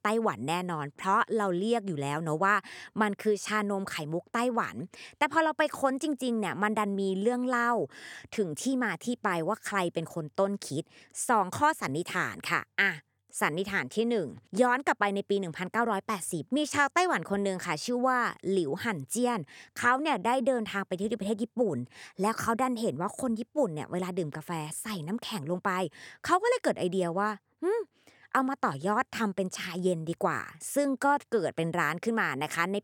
ไต้หวันแน่นอนเพราะเราเรียกอยู่แล้วเนาะว่ามันคือชานมไข่มุกไต้หวันแต่พอเราไปค้นจริงๆเนี่ยมันดันมีเรื่องเล่าถึงที่มาที่ไปว่าใครเป็นคนต้นคิดสองข้อสันนิษฐานค่ะอ่ะสันนิษฐานที่1ย้อนกลับไปในปี1980มีชาวไต้หวันคนหนึ่งค่ะชื่อว่าหลิวหันเจี้ยนเขาเนี่ยได้เดินทางไปที่ทประเทศญี่ปุ่นแล้วเขาดันเห็นว่าคนญี่ปุ่นเนี่ยเวลาดื่มกาแฟใส่น้ำแข็งลงไปเขาก็เลยเกิดไอเดียว่าเอามาต่อยอดทำเป็นชาเย็นดีกว่าซึ่งก็เกิดเป็นร้านขึ้นมานะคะใน